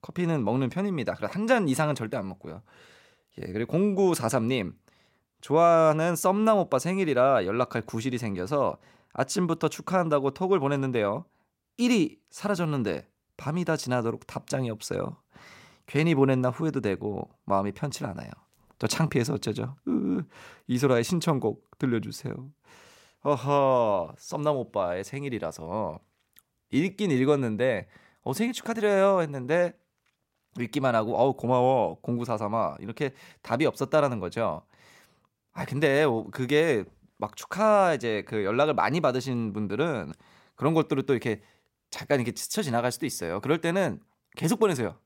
커피는 먹는 편입니다. 그럼 한잔 이상은 절대 안 먹고요. 예, 그리고 0943님 좋아하는 썸남 오빠 생일이라 연락할 구실이 생겨서 아침부터 축하한다고 톡을 보냈는데요. 일이 사라졌는데 밤이 다 지나도록 답장이 없어요. 괜히 보냈나 후회도 되고 마음이 편치 않아요. 또 창피해서 어쩌죠 으, 이소라의 신청곡 들려주세요. 아하 썸남 오빠의 생일이라서 읽긴 읽었는데 어 생일 축하드려요 했는데 읽기만 하고 어 고마워 공구사사아 이렇게 답이 없었다라는 거죠. 아 근데 그게 막 축하 이제 그 연락을 많이 받으신 분들은 그런 것들을 또 이렇게 잠깐 이렇게 지쳐지나갈 수도 있어요. 그럴 때는 계속 보내세요.